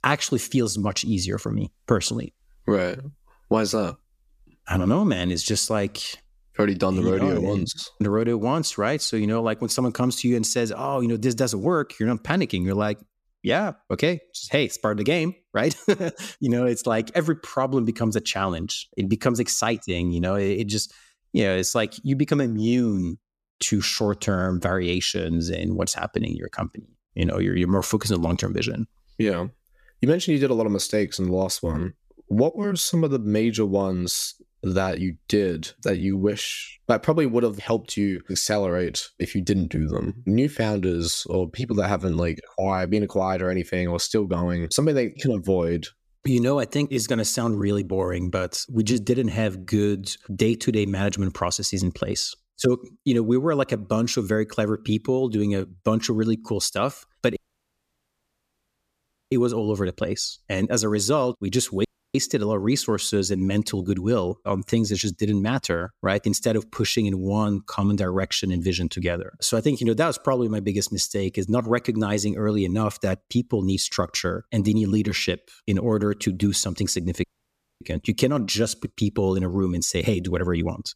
actually feels much easier for me personally. Right? Why is that? I don't know, man. It's just like You've already done you the rodeo know, once. The rodeo once, right? So you know, like when someone comes to you and says, "Oh, you know, this doesn't work," you're not panicking. You're like, "Yeah, okay, just, hey, it's part of the game," right? you know, it's like every problem becomes a challenge. It becomes exciting. You know, it, it just, you know, it's like you become immune to short term variations in what's happening in your company. You know, you're, you're more focused on long term vision. Yeah. You mentioned you did a lot of mistakes in the last one. What were some of the major ones that you did that you wish that probably would have helped you accelerate if you didn't do them? New founders or people that haven't like acquired, been acquired or anything or still going, something they can avoid. You know, I think is gonna sound really boring, but we just didn't have good day to day management processes in place. So, you know, we were like a bunch of very clever people doing a bunch of really cool stuff, but it was all over the place. And as a result, we just wasted a lot of resources and mental goodwill on things that just didn't matter, right? Instead of pushing in one common direction and vision together. So, I think, you know, that was probably my biggest mistake is not recognizing early enough that people need structure and they need leadership in order to do something significant. You cannot just put people in a room and say, hey, do whatever you want.